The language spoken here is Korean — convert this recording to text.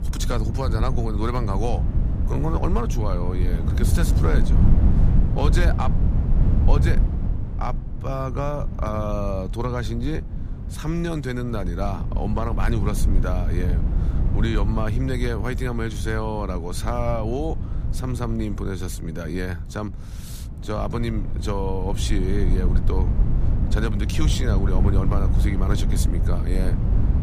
호프집 가서 호프 한잔하고 노래방 가고 그런 거는 얼마나 좋아요 예 그렇게 스트레스 풀어야죠 어제 아 어제 아빠가 어 아, 돌아가신 지 (3년) 되는 날이라 엄마랑 많이 울었습니다 예 우리 엄마 힘내게 화이팅 한번 해주세요 라고 (4533님) 보내셨습니다 예참 저, 아버님, 저, 없이, 예, 우리 또, 자녀분들 키우시느고 우리 어머니 얼마나 고생이 많으셨겠습니까, 예.